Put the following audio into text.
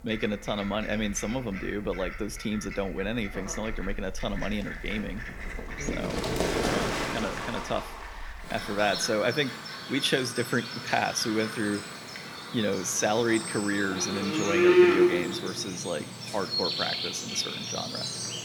making a ton of money i mean some of them do but like those teams that don't win anything it's not like they're making a ton of money in their gaming mm. so yeah kind of kind of tough after that so i think we chose different paths we went through you know salaried careers and enjoying our video games versus like hardcore practice in a certain genre